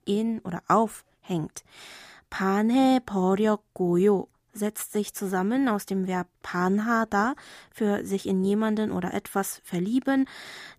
in oder auf hängt. Panhe goyo setzt sich zusammen aus dem Verb panha da für sich in jemanden oder etwas verlieben,